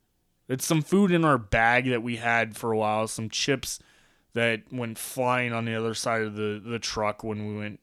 It's some food in our bag that we had for a while. Some chips that went flying on the other side of the the truck when we went